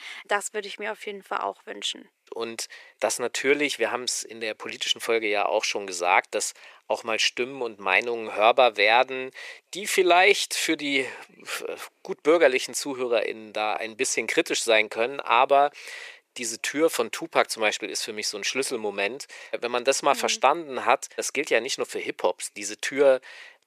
das würde ich mir auf jeden Fall auch wünschen. Und das natürlich, wir haben es in der politischen Folge ja auch schon gesagt, dass auch mal Stimmen und Meinungen hörbar werden, die vielleicht für die gut bürgerlichen ZuhörerInnen da ein bisschen kritisch sein können, aber. Diese Tür von Tupac zum Beispiel ist für mich so ein Schlüsselmoment. Wenn man das mal mhm. verstanden hat, das gilt ja nicht nur für Hip-Hops. Diese Tür,